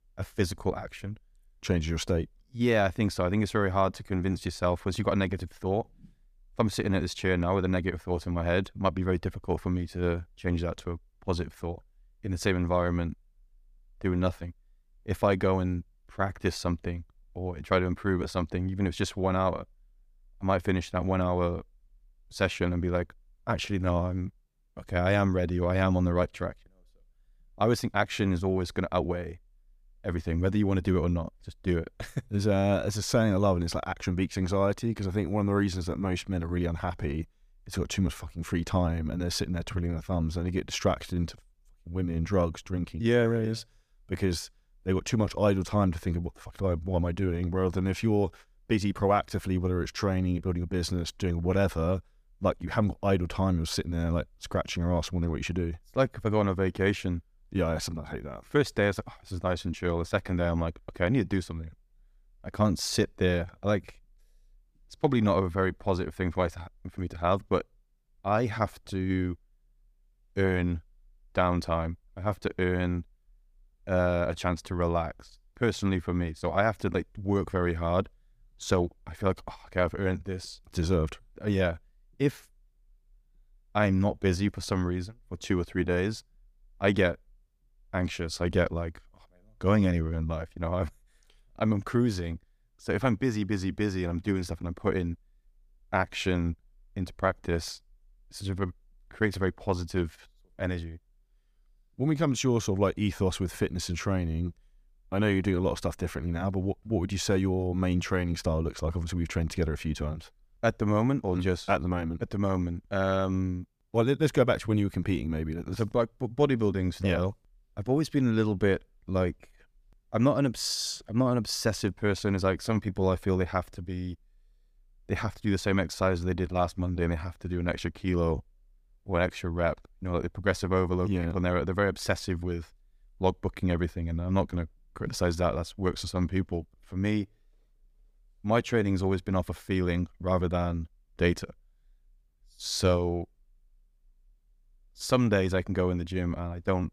a physical action. Changes your state. Yeah, I think so. I think it's very hard to convince yourself once you've got a negative thought. If I'm sitting at this chair now with a negative thought in my head, it might be very difficult for me to change that to a positive thought in the same environment, doing nothing. If I go and practice something or I try to improve at something, even if it's just one hour, I might finish that one hour session and be like, actually, no, I'm okay, I am ready or I am on the right track. I always think action is always going to outweigh. Everything, whether you want to do it or not, just do it. there's a there's a saying I love, and it's like action beats anxiety. Because I think one of the reasons that most men are really unhappy is they've got too much fucking free time, and they're sitting there twiddling their thumbs, and they get distracted into women, drugs, drinking. Yeah, it really is because they got too much idle time to think of what the fuck. Do I, what am I doing? Rather than if you're busy proactively, whether it's training, building a business, doing whatever, like you haven't got idle time, you're sitting there like scratching your ass, wondering what you should do. It's like if I go on a vacation. Yeah I sometimes hate that. First day I was like oh, this is nice and chill. The second day I'm like okay I need to do something. I can't sit there like it's probably not a very positive thing for me to have but I have to earn downtime. I have to earn uh, a chance to relax personally for me. So I have to like work very hard so I feel like oh, okay I've earned this. Deserved. Uh, yeah. If I'm not busy for some reason for two or three days I get anxious I get like going anywhere in life you know I' I'm, I'm cruising so if I'm busy busy busy and I'm doing stuff and I'm putting action into practice sort of creates a very positive energy when we come to your sort of like ethos with fitness and training I know you do a lot of stuff differently now but what, what would you say your main training style looks like obviously we've trained together a few times at the moment or mm. just at the moment? at the moment at the moment um well let's go back to when you were competing maybe. so, like b- b- bodybuilding style. Yeah. I've always been a little bit like, I'm not, an obs- I'm not an obsessive person. It's like some people, I feel they have to be, they have to do the same exercise they did last Monday and they have to do an extra kilo or an extra rep, you know, like the progressive overload. Yeah. And they're they're very obsessive with logbooking everything. And I'm not going to criticize that. That works for some people. For me, my training has always been off of feeling rather than data. So some days I can go in the gym and I don't